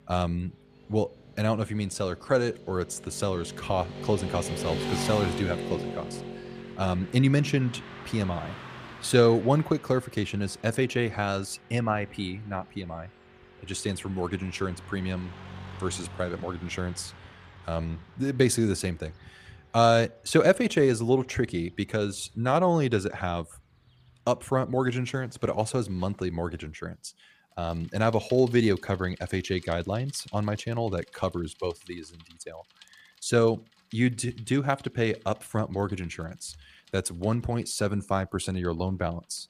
Um. Well, and I don't know if you mean seller credit or it's the sellers' cost closing costs themselves because sellers do have closing costs. Um. And you mentioned PMI. So, one quick clarification is FHA has MIP, not PMI. It just stands for mortgage insurance premium versus private mortgage insurance. Um, basically, the same thing. Uh, so, FHA is a little tricky because not only does it have upfront mortgage insurance, but it also has monthly mortgage insurance. Um, and I have a whole video covering FHA guidelines on my channel that covers both of these in detail. So, you do have to pay upfront mortgage insurance. That's 1.75% of your loan balance,